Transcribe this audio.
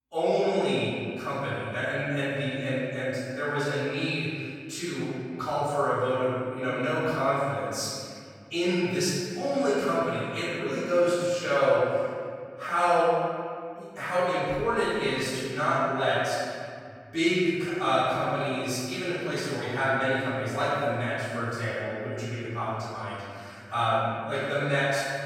only company that, and and the and and there was a need to call for a vote of you know no confidence in this only company. It really goes to show how how important it is to not let big uh, companies even in places where we have many companies like the met for example which immediately popped into mind um, like the met